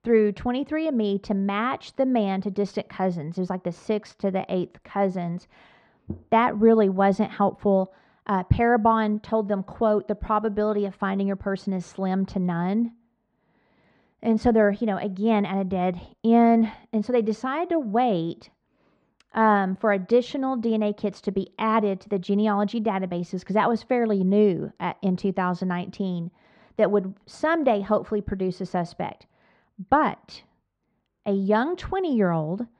through 23andMe to match the man to distant cousins. It was like the sixth to the eighth cousins. That really wasn't helpful. Uh, Parabon told them, quote, the probability of finding your person is slim to none. And so they're, you know, again at a dead end. And so they decided to wait um, for additional DNA kits to be added to the genealogy databases, because that was fairly new at, in 2019 that would someday hopefully produce a suspect. But a young 20 year old